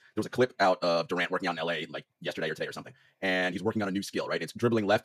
there was a clip out of Durant working out in LA, like, Yesterday or today or something, and he's working on a new skill. Right, it's dribbling left